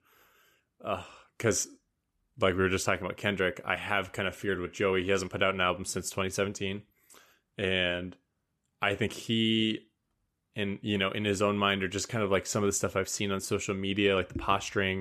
uh, like we were just talking about Kendrick, I have kind of feared with Joey. He hasn't put out an album since 2017, and I think he and you know in his own mind are just kind of like some of the stuff I've seen on social media, like the